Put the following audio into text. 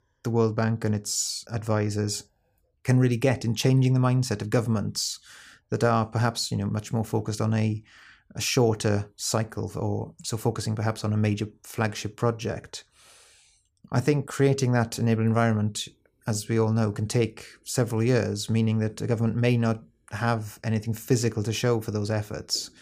the World Bank and its advisors can really get in changing the mindset of governments that are perhaps, you know, much more focused on a, a shorter cycle or so focusing perhaps on a major flagship project. I think creating that enabling environment, as we all know, can take several years, meaning that a government may not have anything physical to show for those efforts